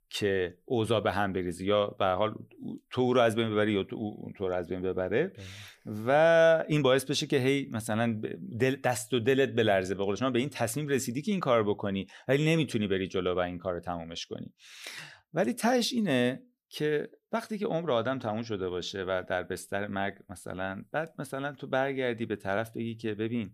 که اوزا به هم بریزی یا به بر تو او رو از بین ببری یا تو او اون تو رو از بین ببره و این باعث بشه که هی مثلا دل دست و دلت بلرزه به شما به این تصمیم رسیدی که این کار بکنی ولی نمیتونی بری جلو و این کار تمومش کنی ولی تهش اینه که وقتی که عمر آدم تموم شده باشه و در بستر مرگ مثلا بعد مثلا تو برگردی به طرف بگی که ببین